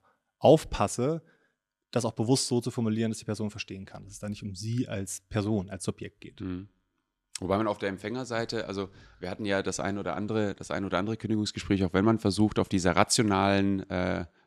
aufpasse, das auch bewusst so zu formulieren, dass die Person verstehen kann, dass es da nicht um sie als Person, als Subjekt geht. Mhm. Wobei man auf der Empfängerseite, also wir hatten ja das ein oder andere, das ein oder andere Kündigungsgespräch, auch wenn man versucht, auf dieser rationalen,